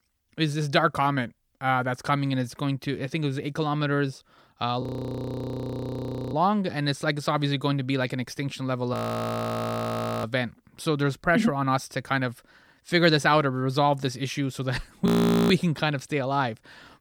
is this dark comet uh, that's coming and it's going to, I think it was eight kilometers uh, long. And it's like, it's obviously going to be like an extinction level event. So, there's pressure mm-hmm. on us to kind of figure this out or resolve this issue so that we can kind of stay alive.